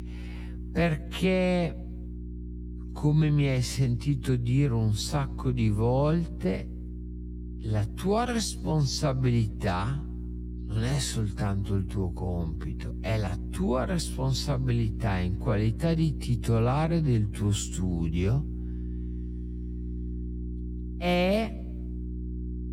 Perché, come mi hai sentito dire un sacco di volte, la tua responsabilità non è soltanto il tuo compito, è la tua responsabilità in qualità di titolare del tuo studio, è